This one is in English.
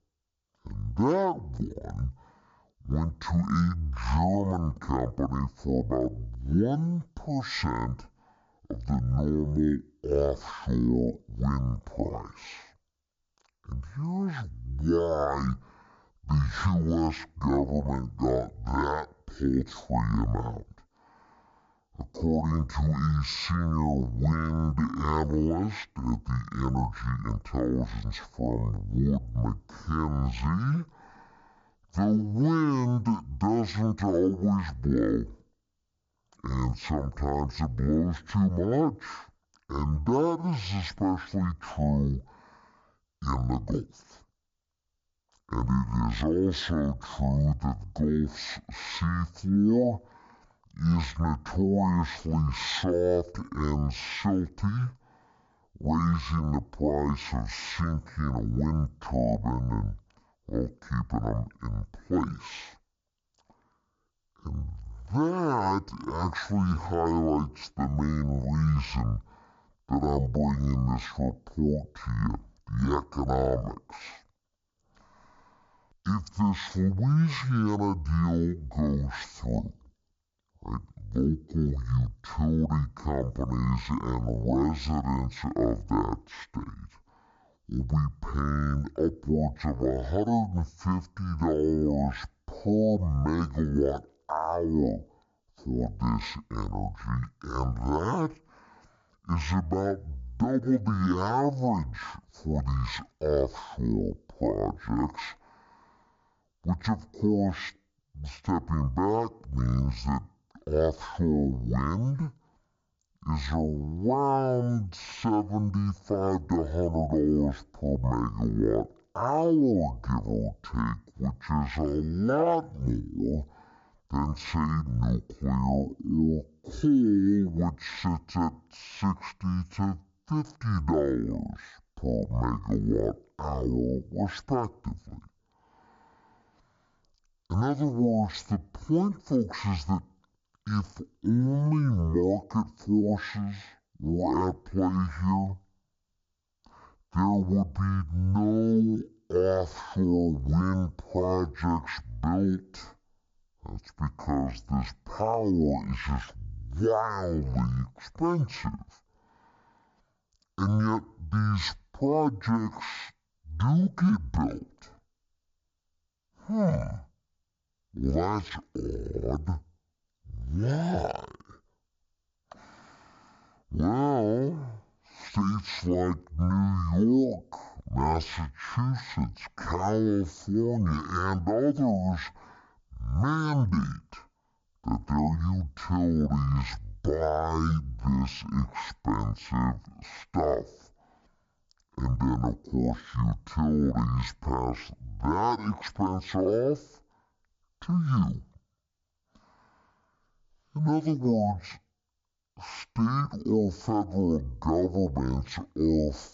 And that one went to a German company for about 1% of the normal offshore wind price. And here's why the US government got that paltry amount. According to a senior wind analyst at the energy intelligence firm Wood McKenzie, the wind doesn't always blow, and sometimes it blows too much. And that is especially true in the Gulf. And it is also true that the Gulf's seafloor is notoriously soft and silty, raising the price of sinking a wind turbine and, well, keeping them in place. And that actually highlights the main reason that I'm bringing this report to you the economics. If this Louisiana deal goes through, Right. Local utility companies and residents of that state will be paying upwards of $150 per megawatt hour for this energy. And that is about double the average for these offshore projects, which, of course, stepping back means that offshore wind is around $75 to $100 per megawatt hour, give or take, which is a lot more than, say, nuclear or coal, which sits at $60 to $50 per megawatt hour, respectively. In other words, the point, folks, is that if only market forces were at play here, there would be no offshore wind projects built. That's because this power is just wildly expensive. And yet these projects do get built. Hmm, well, that's odd. Why? Well, states like New York, Massachusetts, California, and others mandate that their utilities buy this expensive stuff. And then, of course, utilities pass that expense off to you. In other words, state or federal governments are